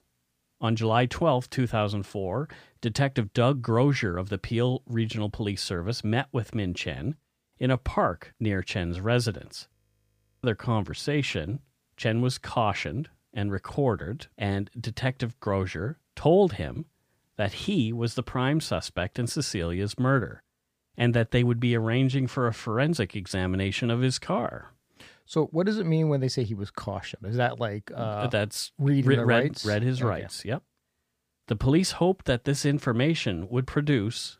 on July 12, 2004, Detective Doug Groser of the Peel Regional Police Service met with Min Chen in a park near Chen's residence. of their conversation, Chen was cautioned and recorded, and Detective Grozier told him that he was the prime suspect in Cecilia's murder, and that they would be arranging for a forensic examination of his car so what does it mean when they say he was cautioned is that like uh, that's reading read, the read, rights? read his okay. rights yep the police hoped that this information would produce